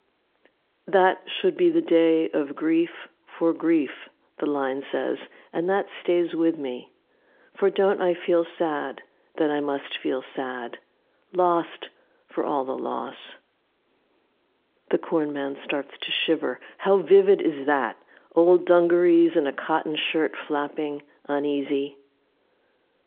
That should be the day of grief for grief, the line says, and that stays with me for don't i feel sad that i must feel sad lost for all the loss the cornman starts to shiver how vivid is that old dungarees and a cotton shirt flapping uneasy